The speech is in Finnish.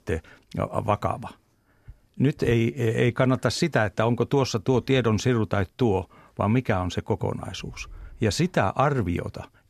vakava. Nyt ei, ei kannata sitä, että onko tuossa tuo tiedon siru tai tuo, vaan mikä on se kokonaisuus. Ja sitä arviota